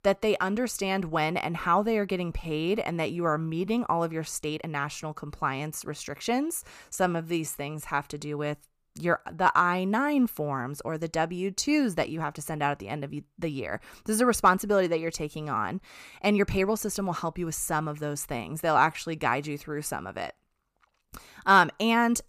that they understand when and how they are getting paid and that you are meeting all of your state and national compliance restrictions. Some of these things have to do with your the I9 forms or the W2s that you have to send out at the end of the year. This is a responsibility that you're taking on and your payroll system will help you with some of those things. They'll actually guide you through some of it. Um, and